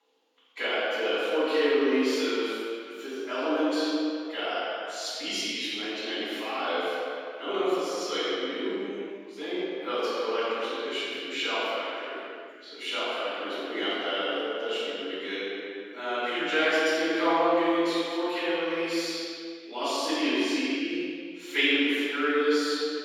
got a 4k release of the fifth element got species from 1995 i don't know if this is like a new thing oh it's a collector's edition from shout factory so shout factory is putting out that that, that should be pretty good uh, peter jackson's king kong getting a 4k release lost city of z Fate of the Furious.